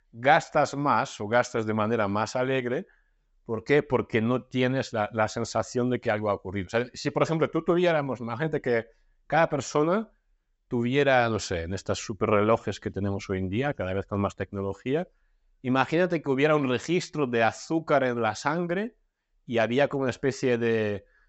gastas más o gastas de manera más alegre. ¿Por qué? Porque no tienes la, la sensación de que algo ha ocurrido. Sea, si, por ejemplo, tú tuviéramos, imagínate que cada persona tuviera, no sé, en estas superrelojes que tenemos hoy en día, cada vez con más tecnología, imagínate que hubiera un registro de azúcar en la sangre y había como una especie de